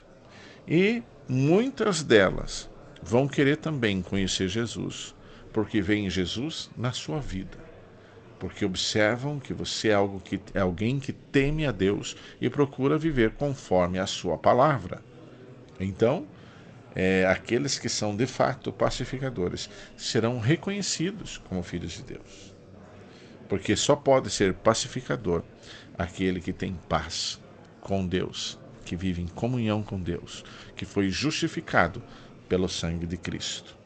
E muitas delas vão querer também conhecer Jesus porque veem Jesus na sua vida porque observam que você é algo que é alguém que teme a Deus e procura viver conforme a sua palavra então é, aqueles que são de fato pacificadores serão reconhecidos como filhos de Deus porque só pode ser pacificador aquele que tem paz com Deus que vive em comunhão com Deus que foi justificado pelo sangue de Cristo.